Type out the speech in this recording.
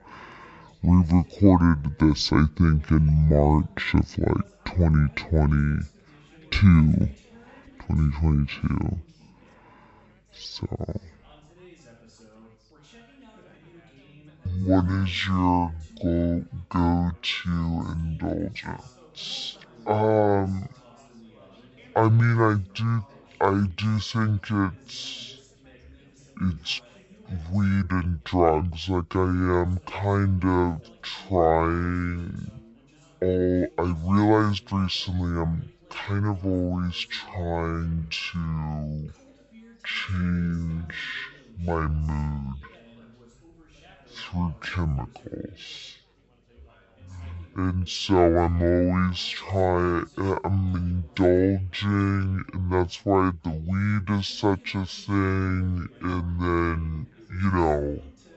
We recorded this I think in March of like 2022 2022. So, what is your go go-to indulgence? Um I mean I do I do think it's it's weed and drugs. Like I am kind of trying all, I realized recently I'm kind of always trying to change my mood through chemicals. Mm-hmm. And so I'm always trying, I'm indulging, and that's why the weed is such a thing. And then, you know,